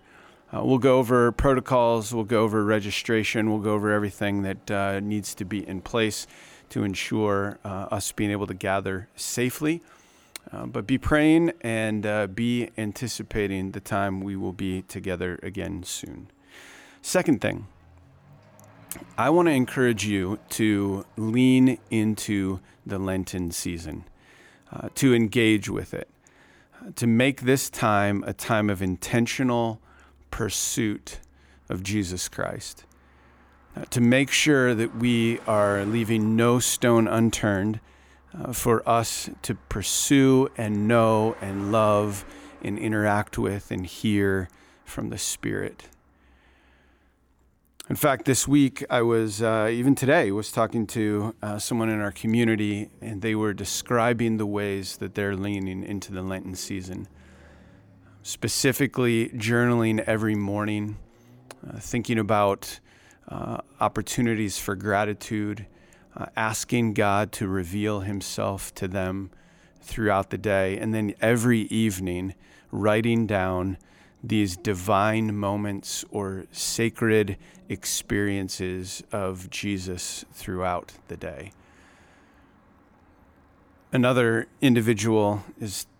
Uh, we'll go over protocols, we'll go over registration, we'll go over everything that uh, needs to be in place to ensure uh, us being able to gather safely. Uh, but be praying and uh, be anticipating the time we will be together again soon. Second thing, I want to encourage you to lean into the Lenten season. Uh, to engage with it, uh, to make this time a time of intentional pursuit of Jesus Christ, uh, to make sure that we are leaving no stone unturned uh, for us to pursue and know and love and interact with and hear from the Spirit in fact this week i was uh, even today was talking to uh, someone in our community and they were describing the ways that they're leaning into the lenten season specifically journaling every morning uh, thinking about uh, opportunities for gratitude uh, asking god to reveal himself to them throughout the day and then every evening writing down these divine moments or sacred experiences of Jesus throughout the day. Another individual is